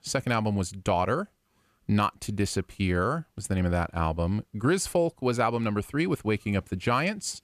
Second album was Daughter, Not to Disappear was the name of that album. Folk was album number three with Waking Up the Giants,